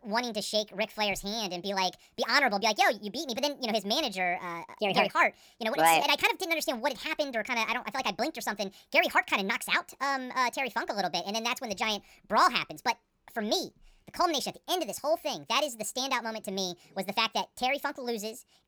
wanting to shake Ric Flair's hand and be like, be honorable, be like, yo, you beat me. But then, you know, his manager, uh, Gary, Gary Hart. Hart, you know, what? Right. It's, and I kind of didn't understand what had happened or kind of, I don't, I feel like I blinked or something. Gary Hart kind of knocks out, um, uh, Terry Funk a little bit. And then that's when the giant brawl happens. But, for me, the culmination at the end of this whole thing—that is the standout moment to me—was the fact that Terry Funk loses,